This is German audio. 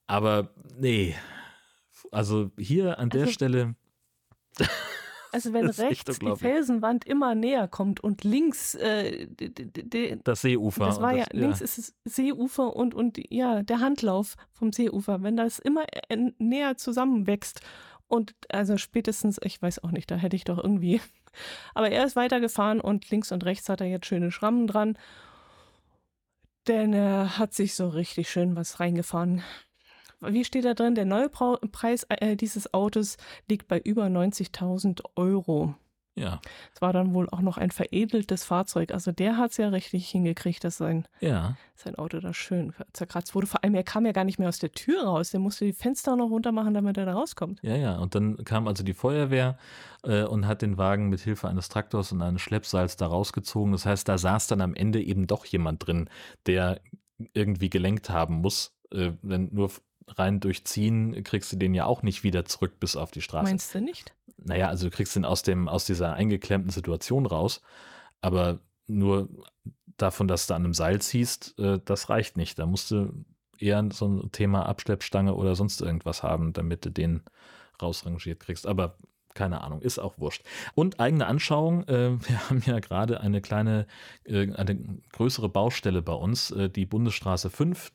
Aber nee. Also hier an okay. der Stelle. Also wenn das rechts so die Felsenwand immer näher kommt und links äh, d, d, d, d, das Seeufer, das war ja, das, ja. links ist das Seeufer und, und ja der Handlauf vom Seeufer, wenn das immer in, näher zusammenwächst und also spätestens ich weiß auch nicht, da hätte ich doch irgendwie. Aber er ist weitergefahren und links und rechts hat er jetzt schöne Schrammen dran, denn er hat sich so richtig schön was reingefahren. Wie steht da drin? Der neue Preis dieses Autos liegt bei über 90.000 Euro. Ja. Es war dann wohl auch noch ein veredeltes Fahrzeug. Also, der hat es ja richtig hingekriegt, dass sein, ja. sein Auto da schön zerkratzt wurde. Vor allem, er kam ja gar nicht mehr aus der Tür raus. Der musste die Fenster noch runter machen, damit er da rauskommt. Ja, ja. Und dann kam also die Feuerwehr äh, und hat den Wagen mit Hilfe eines Traktors und eines Schleppseils da rausgezogen. Das heißt, da saß dann am Ende eben doch jemand drin, der irgendwie gelenkt haben muss. Äh, wenn nur. Rein durchziehen, kriegst du den ja auch nicht wieder zurück bis auf die Straße. Meinst du nicht? Naja, also du kriegst den aus, dem, aus dieser eingeklemmten Situation raus, aber nur davon, dass du an einem Seil ziehst, das reicht nicht. Da musst du eher so ein Thema Abschleppstange oder sonst irgendwas haben, damit du den rausrangiert kriegst. Aber. Keine Ahnung, ist auch wurscht. Und eigene Anschauung, äh, wir haben ja gerade eine kleine, äh, eine größere Baustelle bei uns, äh, die Bundesstraße 5,